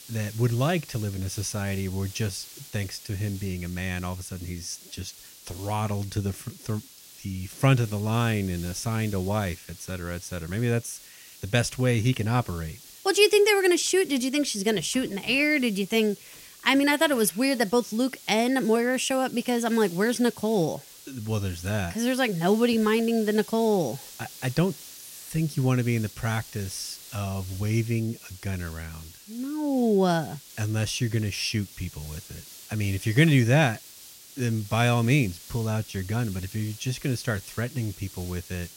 that would like to live in a society where, just thanks to him being a man, all of a sudden he's just throttled to the fr- thr- the front of the line and assigned a wife, et cetera, et cetera. Maybe that's the best way he can operate. Well, do you think they were going to shoot? Did you think she's going to shoot in the air? Did you think? I mean, I thought it was weird that both Luke and Moira show up because I'm like, where's Nicole? Well, there's that. Because there's like nobody minding the Nicole. I, I don't think you want to be in the practice of waving a gun around. No. Unless you're going to shoot people with it. I mean, if you're going to do that, then by all means, pull out your gun. But if you're just going to start threatening people with it,